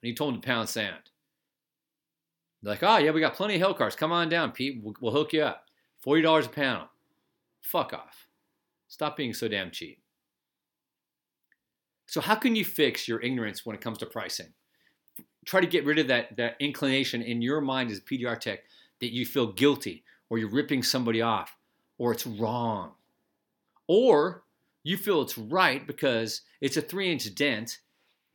he told him to pound sand. They're like, oh, yeah, we got plenty of hail cars. Come on down, Pete. We'll hook you up. $40 a panel. Fuck off. Stop being so damn cheap. So, how can you fix your ignorance when it comes to pricing? Try to get rid of that, that inclination in your mind as a PDR tech that you feel guilty or you're ripping somebody off or it's wrong. Or, you feel it's right because it's a three inch dent.